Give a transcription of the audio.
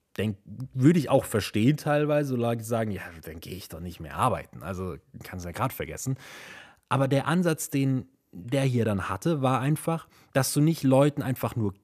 würde ich auch verstehen teilweise, lange sagen ja, dann gehe ich doch nicht mehr arbeiten, also kann es ja gerade vergessen. Aber der Ansatz, den der hier dann hatte, war einfach, dass du nicht Leuten einfach nur